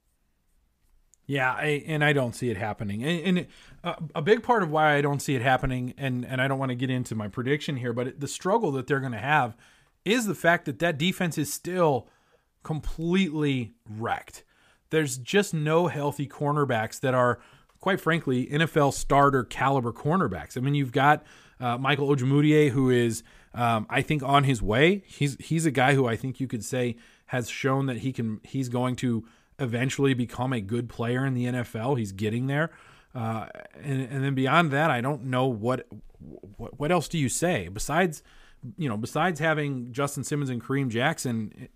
Yeah, I, and I don't see it happening. And, and it, a big part of why I don't see it happening, and, and I don't want to get into my prediction here, but the struggle that they're going to have is the fact that that defense is still completely wrecked. There's just no healthy cornerbacks that are, quite frankly, NFL starter caliber cornerbacks. I mean, you've got uh, Michael Ojemudie, who is, um, I think, on his way. He's, he's a guy who I think you could say has shown that he can. He's going to eventually become a good player in the NFL. He's getting there. Uh, and, and then beyond that, I don't know what, what what else do you say besides you know besides having Justin Simmons and Kareem Jackson,